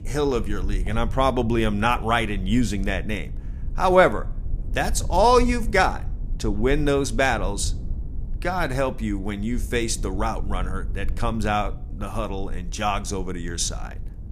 Hill of your league. And I probably am not right in using that name. However, that's all you've got to win those battles. God help you when you face the route runner that comes out the huddle and jogs over to your side.